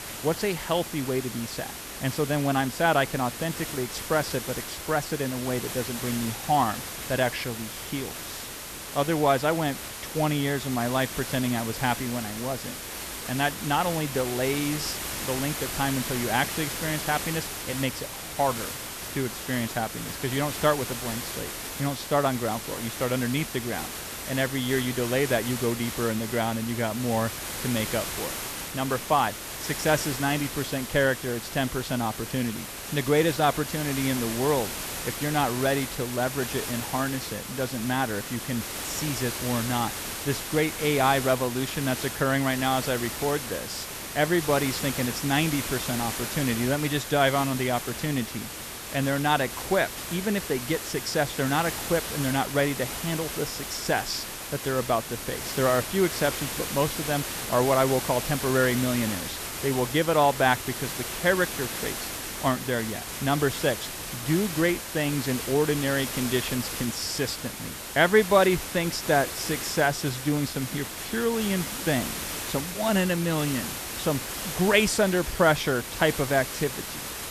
what's a healthy way to be sad? And so, then when I'm sad, I can authentically express it, but express it in a way that doesn't bring me harm, that actually heals. Otherwise, I went 20 years of my life pretending I was happy when I wasn't. And that not only delays the length of time until you actually experience happiness, it makes it harder to experience happiness because you don't start with a blank slate you don't start on ground floor you start underneath the ground and every year you delay that you go deeper in the ground and you got more to make up for it number five success is 90% character it's 10% opportunity the greatest opportunity in the world if you're not ready to leverage it and harness it, it doesn't matter if you can seize it or not this great ai revolution that's occurring right now as i record this everybody's thinking it's 90% opportunity let me just dive on on the opportunity and they're not equipped. Even if they get success, they're not equipped and they're not ready to handle the success that they're about to face. There are a few exceptions, but most of them are what I will call temporary millionaires. They will give it all back because the character traits aren't there yet. Number six, do great things in ordinary conditions consistently. Everybody thinks that success is doing some Herculean thing, some one in a million, some grace under pressure type of activity.